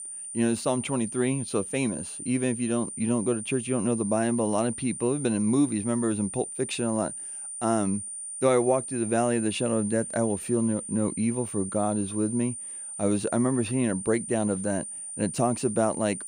you know psalm 23 it's so famous even if you don't you don't go to church you don't know the bible a lot of people have been in movies remember it was in pulp fiction a lot um, though i walk through the valley of the shadow of death i will feel no, no evil for god is with me i was i remember seeing a breakdown of that and it talks about like